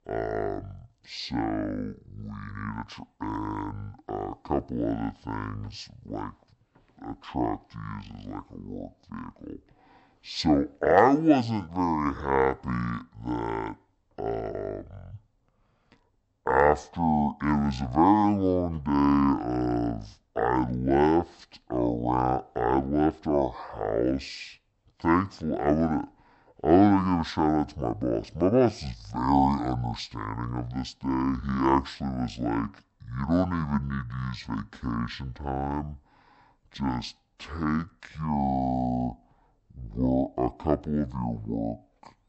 Um, so we need a tr- and a couple other things like a truck to use as like a work vehicle. So I wasn't very happy that um, after it was a very long day of I left around I left our house. Thankfully I would I would give a shout out to my boss. My boss was very understanding of this day. He actually was like, you don't even need to use vacation time. Just take your work a couple of your work uh,